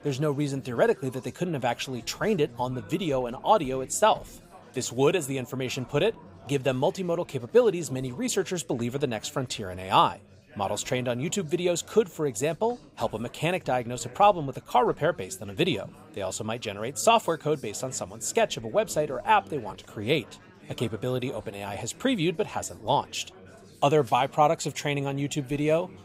there's no reason theoretically that they couldn't have actually trained it on the video and audio itself. This would, as the information put it, give them multimodal capabilities many researchers believe are the next frontier in AI. Models trained on YouTube videos could, for example, help a mechanic diagnose a problem with a car repair based on a video. They also might generate software code based on someone's sketch of a website or app they want to create, a capability OpenAI has previewed but hasn't launched. Other byproducts of training on YouTube video